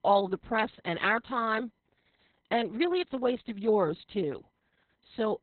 all the press and our time and really it's a waste of yours too so